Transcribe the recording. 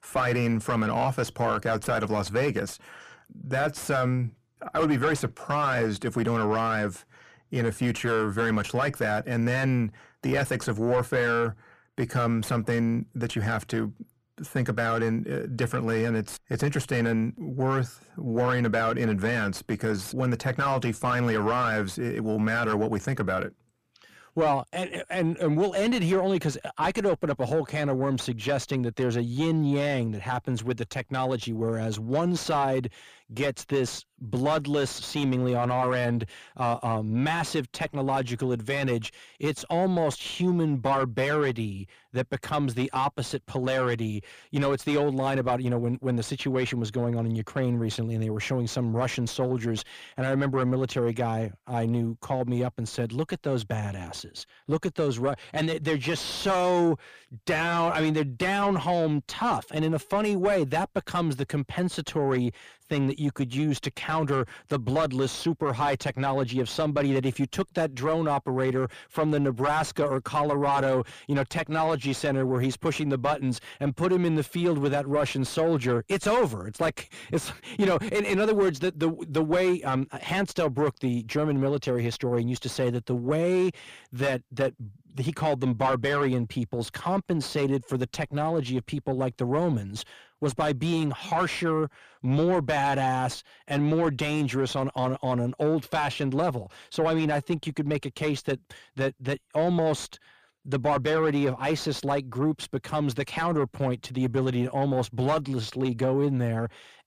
fighting from an office park outside of Las Vegas. that's um, I would be very surprised if we don't arrive in a future very much like that and then the ethics of warfare become something that you have to, think about in uh, differently and it's it's interesting and worth worrying about in advance because when the technology finally arrives it, it will matter what we think about it. Well, and and, and we'll end it here only cuz I could open up a whole can of worms suggesting that there's a yin yang that happens with the technology whereas one side gets this bloodless seemingly on our end a uh, uh, massive technological advantage it's almost human barbarity that becomes the opposite polarity you know it's the old line about you know when when the situation was going on in ukraine recently and they were showing some russian soldiers and i remember a military guy i knew called me up and said look at those badasses look at those Ru-. and they're just so down i mean they're down home tough and in a funny way that becomes the compensatory Thing that you could use to counter the bloodless, super high technology of somebody. That if you took that drone operator from the Nebraska or Colorado, you know, technology center where he's pushing the buttons, and put him in the field with that Russian soldier, it's over. It's like it's you know, in, in other words, the the the way um, Hans Delbruck, the German military historian, used to say that the way that that he called them barbarian peoples compensated for the technology of people like the Romans. Was by being harsher, more badass, and more dangerous on, on, on an old-fashioned level. So I mean, I think you could make a case that that that almost the barbarity of ISIS-like groups becomes the counterpoint to the ability to almost bloodlessly go in there